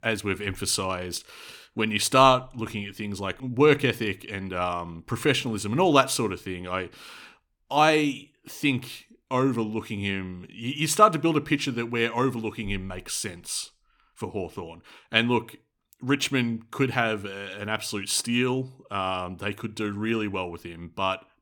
as we've emphasised, when you start looking at things like work ethic and um, professionalism and all that sort of thing, I, I think. Overlooking him, you start to build a picture that where overlooking him makes sense for Hawthorne. And look, Richmond could have a, an absolute steal, um, they could do really well with him. But